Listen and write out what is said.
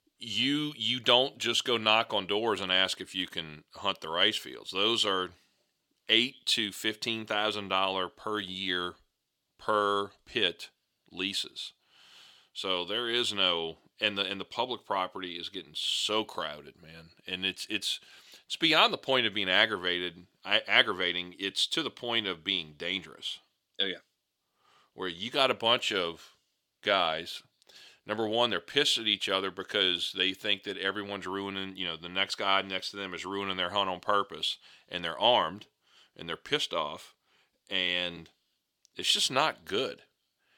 You you don't just go knock on doors and ask if you can hunt the rice fields. Those are eight to fifteen thousand dollar per year per pit leases. So there is no and the and the public property is getting so crowded, man. And it's it's it's beyond the point of being aggravated. Aggravating. It's to the point of being dangerous. Oh yeah. Where you got a bunch of guys. Number 1, they're pissed at each other because they think that everyone's ruining, you know, the next guy next to them is ruining their hunt on purpose. And they're armed, and they're pissed off, and it's just not good.